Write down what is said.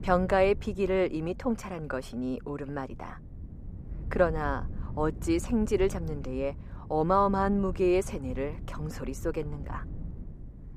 병가의 비기를 이미 통찰한 것이니 옳은 말이다. 그러나 어찌 생지를 잡는 데에 어마어마한 무게의 세뇌를 경솔히 쏘겠는가?